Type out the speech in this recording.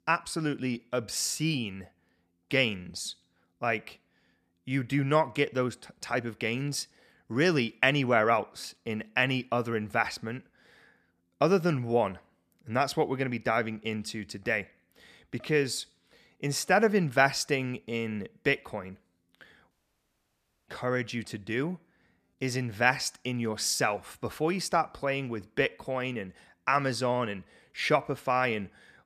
absolutely obscene gains like you do not get those t- type of gains really anywhere else in any other investment other than one and that's what we're going to be diving into today because instead of investing in bitcoin encourage you to do is invest in yourself before you start playing with bitcoin and amazon and shopify and